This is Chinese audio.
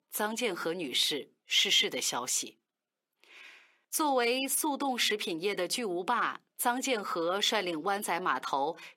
张建和女士逝世,世的消息。作为速冻食品业的巨无霸。臧建和率领湾仔码头